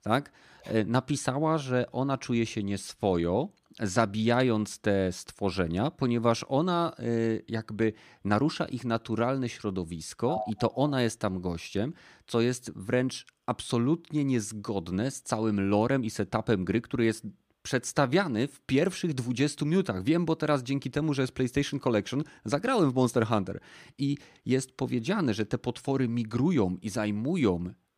tak? Napisała, że ona czuje się nieswojo, zabijając te stworzenia, ponieważ ona jakby narusza ich naturalne środowisko i to ona jest tam gościem, co jest wręcz absolutnie niezgodne z całym lorem i setupem gry, który jest przedstawiany w pierwszych 20 minutach. Wiem, bo teraz dzięki temu, że jest PlayStation Collection, zagrałem w Monster Hunter. I jest powiedziane, że te potwory migrują i zajmują